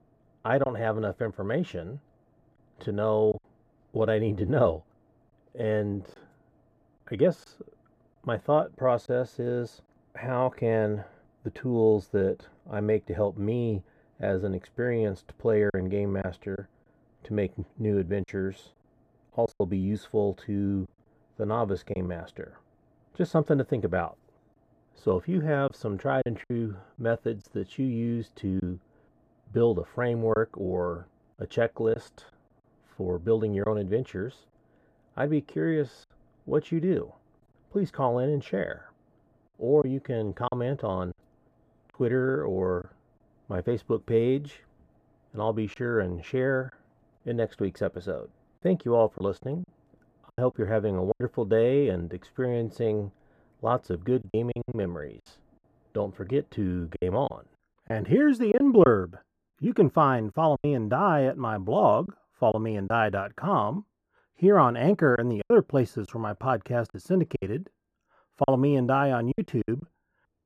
I don't have enough information to know what I need to know. And I guess my thought process is how can. The tools that I make to help me as an experienced player and game master to make new adventures also be useful to the novice game master. Just something to think about. So, if you have some tried and true methods that you use to build a framework or a checklist for building your own adventures, I'd be curious what you do. Please call in and share. Or you can comment on. Twitter or my Facebook page, and I'll be sure and share in next week's episode. Thank you all for listening. I hope you're having a wonderful day and experiencing lots of good gaming memories. Don't forget to game on. And here's the end blurb. You can find Follow Me and Die at my blog, followmeanddie.com, here on Anchor and the other places where my podcast is syndicated. Follow Me and Die on YouTube.